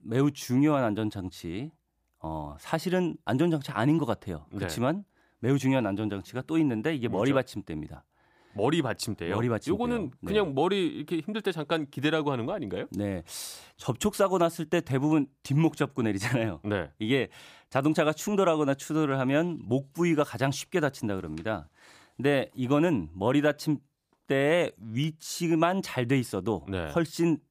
매우 중요한 안전장치. 어 사실은 안전장치 아닌 것 같아요. 그렇지만. 네. 매우 중요한 안전장치가 또 있는데 이게 머리 그렇죠. 받침대입니다. 머리 받침대요. 머리 받침대. 이거는 네. 그냥 머리 이렇게 힘들 때 잠깐 기대라고 하는 거 아닌가요? 네. 접촉 사고 났을 때 대부분 뒷목 접고 내리잖아요. 네. 이게 자동차가 충돌하거나 추돌을 하면 목 부위가 가장 쉽게 다친다 그럽니다. 근데 이거는 머리 받침대의 위치만 잘돼 있어도 네. 훨씬